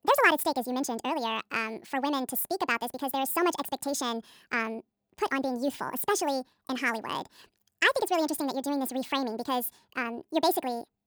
there's a lot at stake, as you mentioned earlier, um, for women to speak about this because there is so much expectation um, put on being youthful, especially in Hollywood. I think it's really interesting that you're doing this reframing because um, you're basically.